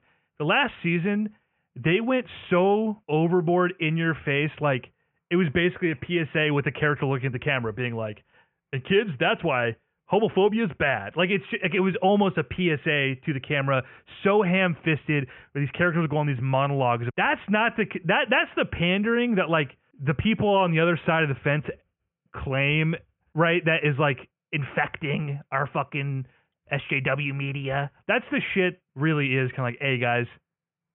The last season, they went so overboard, in-your-face, like it was basically a PSA with a character looking at the camera, being like, "And hey kids, that's why homophobia is bad." Like it's, just, like it was almost a PSA to the camera, so ham-fisted. Where these characters were going, these monologues. That's not the that, that's the pandering that like the people on the other side of the fence claim right that is like infecting our fucking sjw media that's the shit really is kind of like hey guys